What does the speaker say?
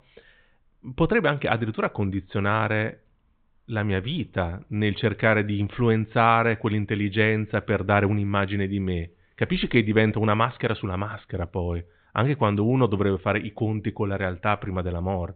Potrebbe anche addirittura condizionare la mia vita nel cercare di influenzare quell'intelligenza per dare un'immagine di me. Capisci che divento una maschera sulla maschera poi? Anche quando uno dovrebbe fare i conti con la realtà prima della